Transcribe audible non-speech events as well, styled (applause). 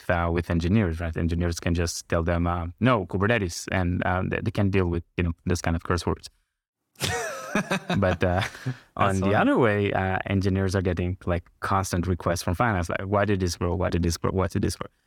uh, with engineers, right? Engineers can just tell them uh, no Kubernetes, and uh, they, they can deal with you know this kind of curse words. (laughs) but uh, on the that. other way, uh, engineers are getting like constant requests from finance. Like, why did this grow? Why did this grow? Why did this grow?